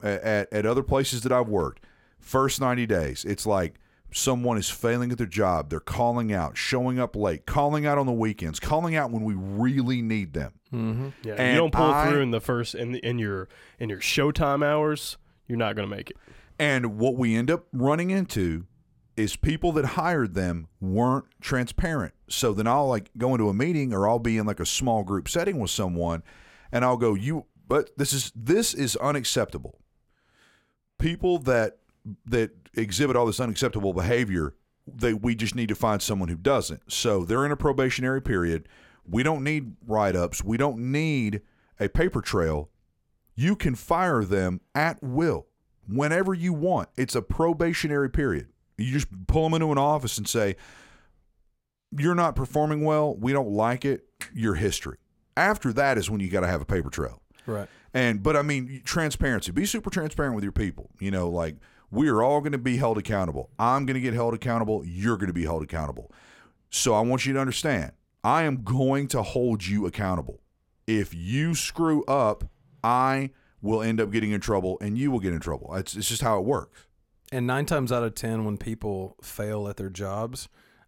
at, at other places that i've worked first 90 days it's like someone is failing at their job they're calling out showing up late calling out on the weekends calling out when we really need them mm-hmm. yeah, and you don't pull I, through in the first in the, in your in your showtime hours you're not going to make it and what we end up running into is people that hired them weren't transparent so then i'll like go into a meeting or i'll be in like a small group setting with someone and i'll go you but this is this is unacceptable people that that exhibit all this unacceptable behavior they, we just need to find someone who doesn't so they're in a probationary period we don't need write-ups we don't need a paper trail you can fire them at will whenever you want it's a probationary period you just pull them into an office and say you're not performing well we don't like it your history after that is when you got to have a paper trail right and but i mean transparency be super transparent with your people you know like we are all going to be held accountable i'm going to get held accountable you're going to be held accountable so i want you to understand i am going to hold you accountable if you screw up i will end up getting in trouble and you will get in trouble it's, it's just how it works. and nine times out of ten when people fail at their jobs